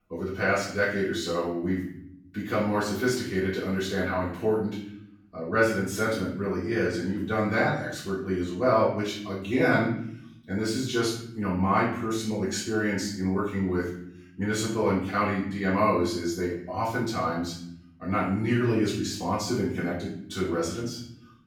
over the past decade or so we've become more sophisticated to understand how important uh, resident sentiment really is and you've done that expertly as well which again and this is just you know my personal experience in working with municipal and county DMOs is they oftentimes are not nearly as responsive and connected to residents